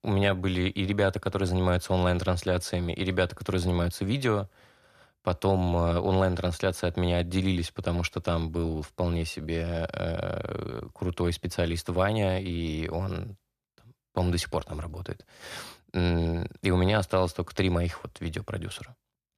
у меня были и ребята, которые занимаются онлайн-трансляциями, и ребята, которые занимаются видео. Потом онлайн-трансляции от меня отделились, потому что там был вполне себе крутой специалист Ваня, и он, по-моему, до сих пор там работает. И у меня осталось только три моих вот видеопродюсера.